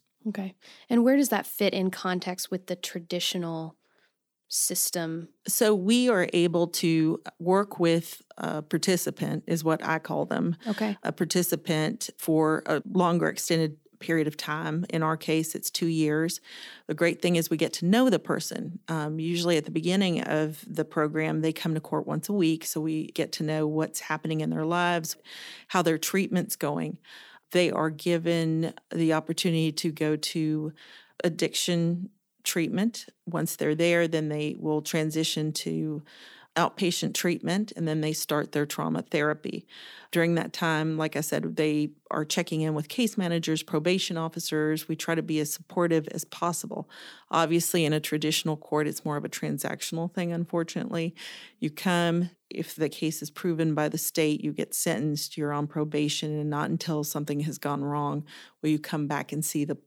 Okay. And where does that fit in context with the traditional, System? So we are able to work with a participant, is what I call them. Okay. A participant for a longer extended period of time. In our case, it's two years. The great thing is we get to know the person. Um, usually at the beginning of the program, they come to court once a week. So we get to know what's happening in their lives, how their treatment's going. They are given the opportunity to go to addiction. Treatment. Once they're there, then they will transition to outpatient treatment and then they start their trauma therapy. During that time, like I said, they are checking in with case managers, probation officers. We try to be as supportive as possible. Obviously, in a traditional court, it's more of a transactional thing, unfortunately. You come, if the case is proven by the state, you get sentenced, you're on probation, and not until something has gone wrong will you come back and see the.